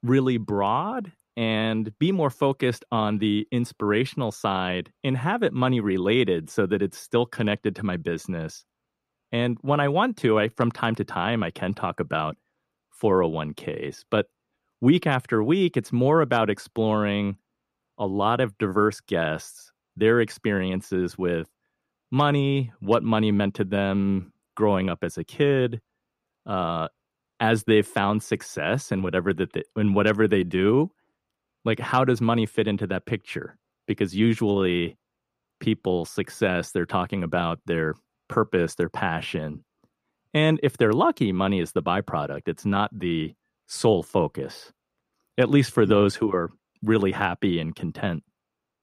really broad and be more focused on the inspirational side and have it money related so that it's still connected to my business and when i want to i from time to time i can talk about 401ks but Week after week, it's more about exploring a lot of diverse guests, their experiences with money, what money meant to them growing up as a kid, uh, as they found success in whatever, that they, in whatever they do. Like, how does money fit into that picture? Because usually people's success, they're talking about their purpose, their passion. And if they're lucky, money is the byproduct. It's not the Soul focus, at least for those who are really happy and content.